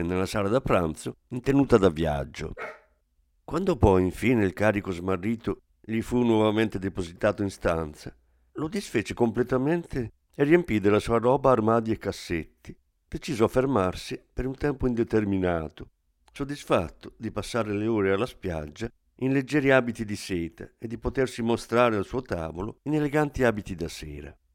nella sala da pranzo in da viaggio. Quando poi infine il carico smarrito, gli fu nuovamente depositato in stanza, lo disfece completamente e riempì della sua roba armadi e cassetti, deciso a fermarsi per un tempo indeterminato, soddisfatto di passare le ore alla spiaggia in leggeri abiti di seta e di potersi mostrare al suo tavolo in eleganti abiti da sera.